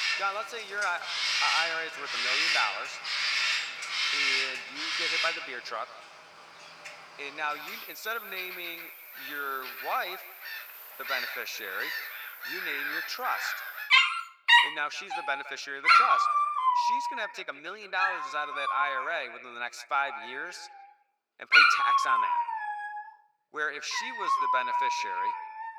John, let's say your IRA is worth a million dollars and you get hit by the beer truck. And now you, instead of naming your wife the beneficiary, you name your trust, and now she's the beneficiary of the trust. She's going to have to take a million dollars out of that IRA within the next five years, and pay tax on that. Where if she was the beneficiary,